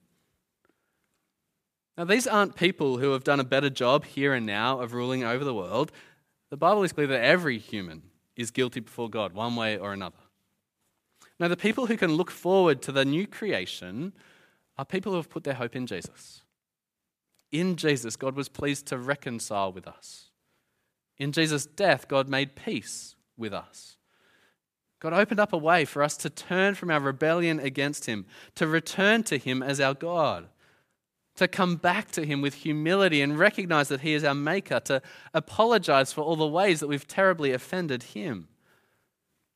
Now, these aren't people who have done a better job here and now of ruling over the world. The Bible is clear that every human is guilty before God, one way or another. Now, the people who can look forward to the new creation are people who have put their hope in Jesus. In Jesus, God was pleased to reconcile with us. In Jesus' death, God made peace with us. God opened up a way for us to turn from our rebellion against Him, to return to Him as our God. To come back to him with humility and recognize that he is our maker, to apologize for all the ways that we've terribly offended him.